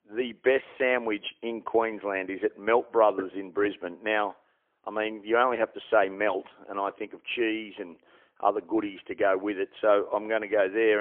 the best sandwich in queensland is at melt brothers in brisbane now i mean you only have to say melt and i think of cheese and other goodies to go with it so i'm going to go there